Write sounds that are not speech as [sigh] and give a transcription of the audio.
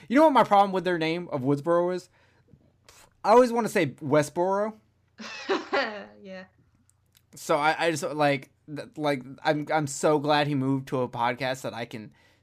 you know what my problem with their name of woodsboro is i always want to say westboro [laughs] yeah so I, I just like like I'm, I'm so glad he moved to a podcast that i can